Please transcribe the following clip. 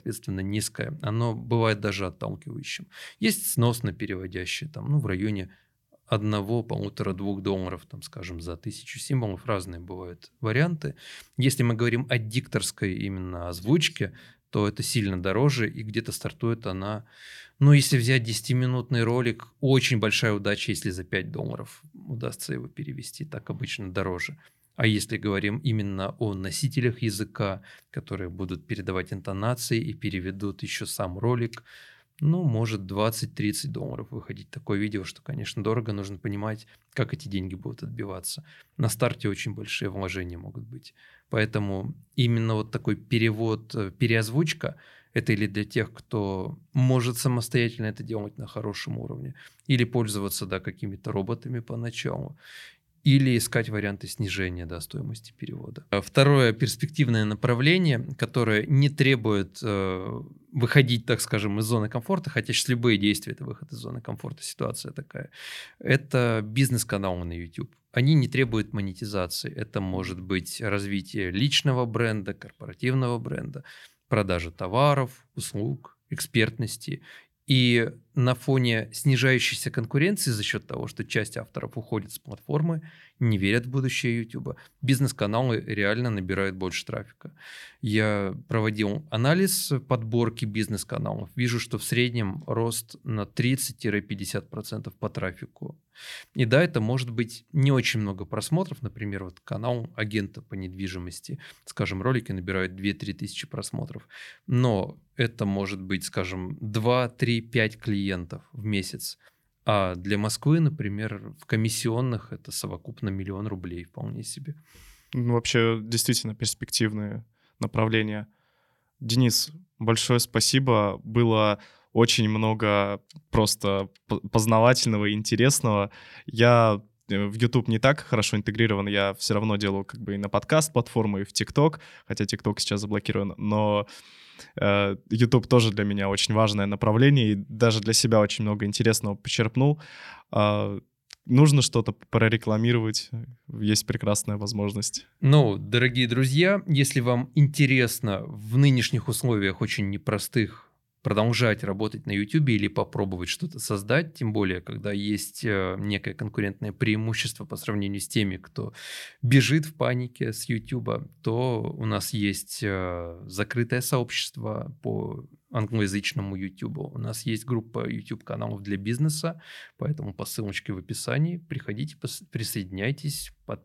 низкое. Оно бывает даже отталкивающим. Есть сносно-переводящие там, ну, в районе одного-полутора-двух долларов, там, скажем, за тысячу символов. Разные бывают варианты. Если мы говорим о дикторской именно озвучке, то это сильно дороже, и где-то стартует она... Ну, если взять 10-минутный ролик, очень большая удача, если за 5 долларов удастся его перевести. Так обычно дороже. А если говорим именно о носителях языка, которые будут передавать интонации и переведут еще сам ролик, ну, может 20-30 долларов выходить такое видео, что, конечно, дорого, нужно понимать, как эти деньги будут отбиваться. На старте очень большие вложения могут быть. Поэтому именно вот такой перевод, переозвучка, это или для тех, кто может самостоятельно это делать на хорошем уровне, или пользоваться да, какими-то роботами поначалу или искать варианты снижения да, стоимости перевода. Второе перспективное направление, которое не требует э, выходить, так скажем, из зоны комфорта, хотя сейчас любые действия — это выход из зоны комфорта, ситуация такая, это бизнес-каналы на YouTube. Они не требуют монетизации. Это может быть развитие личного бренда, корпоративного бренда, продажа товаров, услуг, экспертности — и на фоне снижающейся конкуренции, за счет того, что часть авторов уходит с платформы не верят в будущее YouTube. Бизнес-каналы реально набирают больше трафика. Я проводил анализ подборки бизнес-каналов. Вижу, что в среднем рост на 30-50% по трафику. И да, это может быть не очень много просмотров. Например, вот канал агента по недвижимости, скажем, ролики набирают 2-3 тысячи просмотров. Но это может быть, скажем, 2-3-5 клиентов в месяц. А для Москвы, например, в комиссионных это совокупно миллион рублей вполне себе. Ну, вообще, действительно, перспективные направления. Денис, большое спасибо. Было очень много просто познавательного и интересного. Я в YouTube не так хорошо интегрирован, я все равно делаю как бы и на подкаст, платформу, и в TikTok, хотя TikTok сейчас заблокирован. Но э, YouTube тоже для меня очень важное направление, и даже для себя очень много интересного почерпнул. Э, нужно что-то прорекламировать, есть прекрасная возможность. Ну, дорогие друзья, если вам интересно в нынешних условиях очень непростых, продолжать работать на YouTube или попробовать что-то создать, тем более, когда есть некое конкурентное преимущество по сравнению с теми, кто бежит в панике с YouTube, то у нас есть закрытое сообщество по англоязычному YouTube, у нас есть группа YouTube-каналов для бизнеса, поэтому по ссылочке в описании приходите, присоединяйтесь,